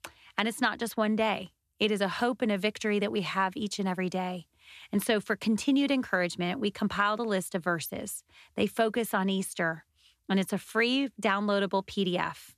And it's not just one day, it is a hope and a victory that we have each and every day. And so, for continued encouragement, we compiled a list of verses. They focus on Easter, and it's a free downloadable PDF.